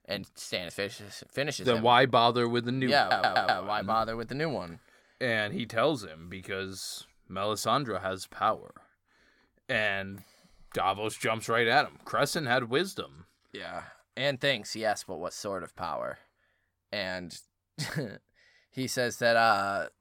and Stannis finishes then him. why bother with the new yeah, one yeah why bother with the new one and he tells him because melisandre has power and davos jumps right at him crescent had wisdom yeah and thinks yes but what sort of power and He says that, uh,